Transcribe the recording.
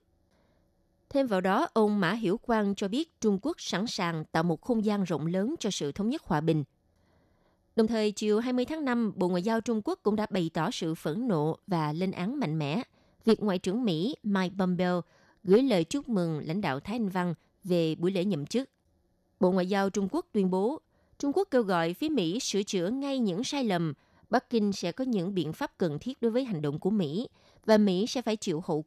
Thêm vào đó, ông Mã Hiểu Quang cho biết Trung Quốc sẵn sàng tạo một không gian rộng lớn cho sự thống nhất hòa bình. Đồng thời, chiều 20 tháng 5, Bộ Ngoại giao Trung Quốc cũng đã bày tỏ sự phẫn nộ và lên án mạnh mẽ. Việc Ngoại trưởng Mỹ Mike Pompeo gửi lời chúc mừng lãnh đạo Thái Anh Văn về buổi lễ nhậm chức. Bộ Ngoại giao Trung Quốc tuyên bố Trung Quốc kêu gọi phía Mỹ sửa chữa ngay những sai lầm, Bắc Kinh sẽ có những biện pháp cần thiết đối với hành động của Mỹ và Mỹ sẽ phải chịu hậu